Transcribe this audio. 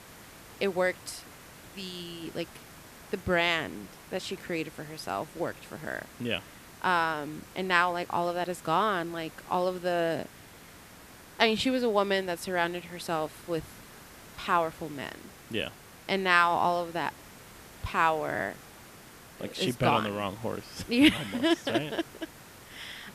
it worked the like the brand that she created for herself worked for her. Yeah. Um and now like all of that is gone. Like all of the I mean, she was a woman that surrounded herself with powerful men. Yeah. And now all of that power like it she bet on the wrong horse. Yeah. almost,